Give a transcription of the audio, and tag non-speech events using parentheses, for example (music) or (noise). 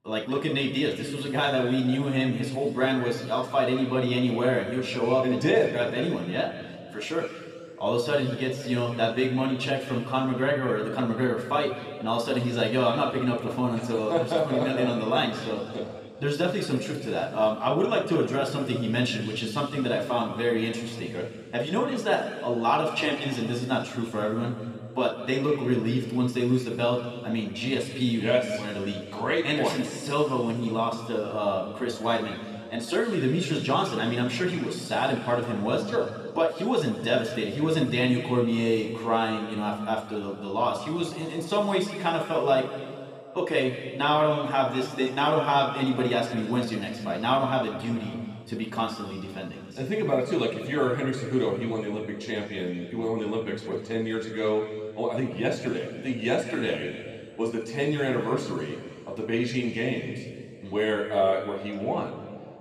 like look at nate diaz this was a guy that we knew him his whole brand was i'll fight anybody anywhere and he'll show up and, and scrap anyone yeah for sure all of a sudden he gets you know that big money check from conor mcgregor or the conor mcgregor fight and all of a sudden he's like yo i'm not picking up the phone until there's 20 million on the line so (laughs) There's definitely some truth to that. Um, I would like to address something he mentioned, which is something that I found very interesting. Okay. Have you noticed that a lot of champions, and this is not true for everyone, but they look relieved once they lose the belt? I mean, GSP yes. wanted to leave. Great, Anderson point. Silva when he lost to uh, Chris Weidman, and certainly Demetrius Johnson. I mean, I'm sure he was sad, and part of him was sure, but he wasn't devastated. He wasn't Daniel Cormier crying, you know, af- after the, the loss. He was in, in some ways, he kind of felt like. Okay, now I don't have this thing. Now I don't have anybody asking me when's your next fight. Now I don't have a duty to be constantly defending this. And fight. think about it too. Like if you're Henry Cejudo, he won the Olympic champion. He won the Olympics what ten years ago? Oh, I think yesterday. I think yesterday was the ten year anniversary of the Beijing Games where mm-hmm. uh, where he won.